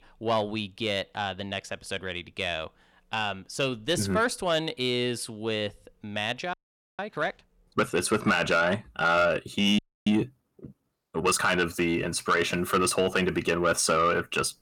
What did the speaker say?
while we get uh, the next episode ready to go. Um, So this Mm -hmm. first one is with Magi, correct? With it's with Magi. Uh, He. Was kind of the inspiration for this whole thing to begin with, so it just